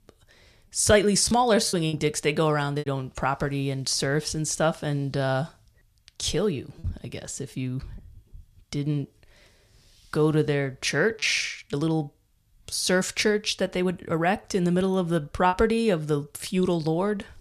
slightly smaller swinging dicks. They go around, they don't property and serfs and stuff and uh, kill you, I guess, if you didn't go to their church, the little serf church that they would erect in the middle of the property of the feudal lord.